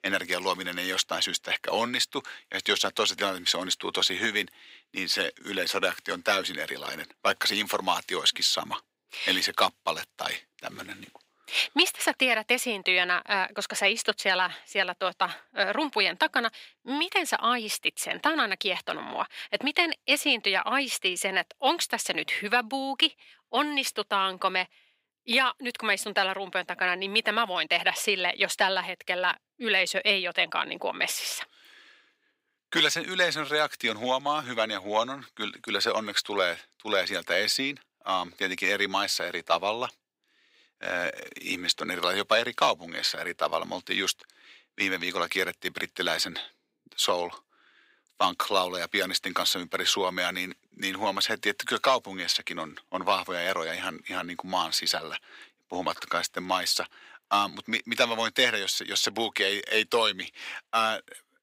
energian luominen ei jostain syystä ehkä onnistu. Ja sitten jossain toisessa tilanteessa, missä se onnistuu tosi hyvin, niin se yleisöreaktio on täysin erilainen, vaikka se informaatio olisikin sama. Eli se kappale tai tämmöinen Mistä sä tiedät esiintyjänä, koska sä istut siellä, siellä tuota, rumpujen takana, miten sä aistit sen? Tämä on aina kiehtonut mua. Et miten esiintyjä aistii sen, että onko tässä nyt hyvä buuki, onnistutaanko me, ja nyt kun mä istun täällä rumpöön takana, niin mitä mä voin tehdä sille, jos tällä hetkellä yleisö ei jotenkaan niin ole messissä? Kyllä sen yleisön reaktion huomaa, hyvän ja huonon. Kyllä se onneksi tulee, tulee sieltä esiin. Tietenkin eri maissa eri tavalla. Ihmiset on erilaisia, jopa eri kaupungeissa eri tavalla. Me just viime viikolla kierrettiin brittiläisen soul Pank ja pianistin kanssa ympäri Suomea, niin, niin huomasin heti, että kyllä kaupungissakin on, on vahvoja eroja ihan, ihan niin kuin maan sisällä, puhumattakaan sitten maissa. Uh, mutta mi, mitä mä voin tehdä, jos, jos se buuki ei, ei toimi? Uh,